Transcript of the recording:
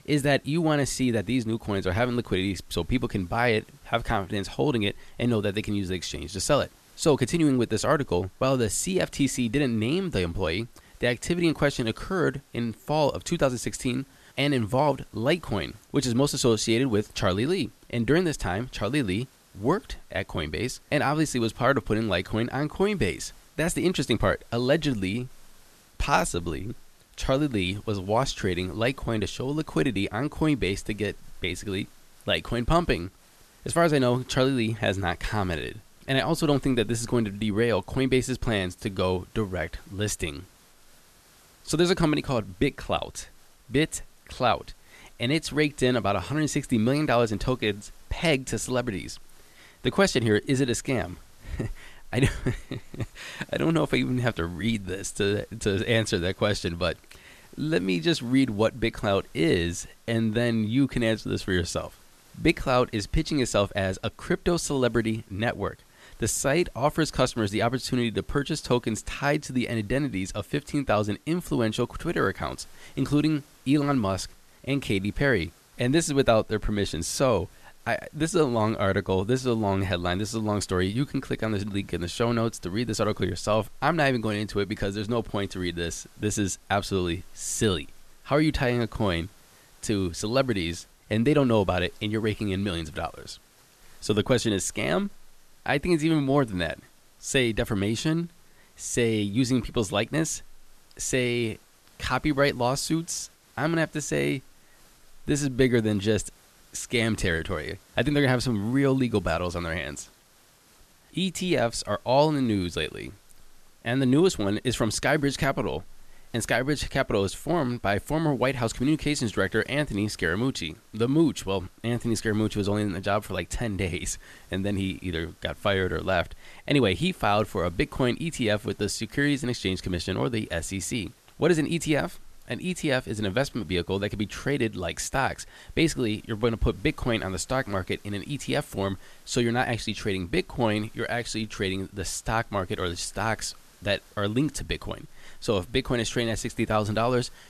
is that you want to see that these new coins are having liquidity so people can buy it have confidence holding it and know that they can use the exchange to sell it so continuing with this article while the cftc didn't name the employee the activity in question occurred in fall of 2016 and involved Litecoin, which is most associated with Charlie Lee. And during this time, Charlie Lee worked at Coinbase and obviously was part of putting Litecoin on Coinbase. That's the interesting part. Allegedly, possibly, Charlie Lee was wash trading Litecoin to show liquidity on Coinbase to get basically Litecoin pumping. As far as I know, Charlie Lee has not commented. And I also don't think that this is going to derail Coinbase's plans to go direct listing. So there's a company called BitCloud, BitClout. And it's raked in about $160 million in tokens pegged to celebrities. The question here, is it a scam? I don't know if I even have to read this to, to answer that question, but let me just read what BitCloud is, and then you can answer this for yourself. BitCloud is pitching itself as a crypto celebrity network. The site offers customers the opportunity to purchase tokens tied to the identities of 15,000 influential Twitter accounts, including Elon Musk and Katy Perry. And this is without their permission. So, I, this is a long article. This is a long headline. This is a long story. You can click on the link in the show notes to read this article yourself. I'm not even going into it because there's no point to read this. This is absolutely silly. How are you tying a coin to celebrities and they don't know about it and you're raking in millions of dollars? So, the question is scam? I think it's even more than that. Say defamation, say using people's likeness, say copyright lawsuits. I'm going to have to say this is bigger than just scam territory. I think they're going to have some real legal battles on their hands. ETFs are all in the news lately. And the newest one is from Skybridge Capital. And Skybridge Capital is formed by former White House Communications Director Anthony Scaramucci. The Mooch, well, Anthony Scaramucci was only in the job for like 10 days and then he either got fired or left. Anyway, he filed for a Bitcoin ETF with the Securities and Exchange Commission or the SEC. What is an ETF? An ETF is an investment vehicle that can be traded like stocks. Basically, you're going to put Bitcoin on the stock market in an ETF form, so you're not actually trading Bitcoin, you're actually trading the stock market or the stocks. That are linked to Bitcoin. So if Bitcoin is trading at